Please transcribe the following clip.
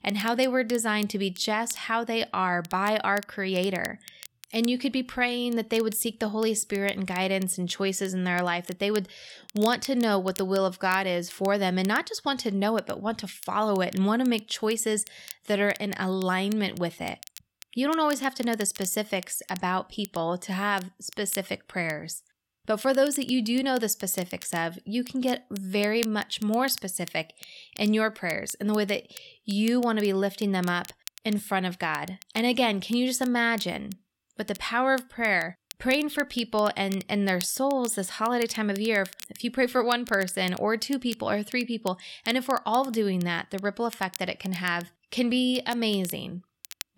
and how they were designed to be just how they are by our Creator. And you could be praying that they would seek the Holy Spirit and guidance and choices in their life, that they would want to know what the will of God is for them and not just want to know it, but want to follow it and want to make choices that are in alignment with it. You don't always have to know the specifics about people to have specific prayers. But for those that you do know the specifics of, you can get very much more specific in your prayers and the way that you want to be lifting them up in front of God. And again, can you just imagine with the power of prayer praying for people and and their souls this holiday time of year, if you pray for one person or two people or three people, and if we're all doing that, the ripple effect that it can have can be amazing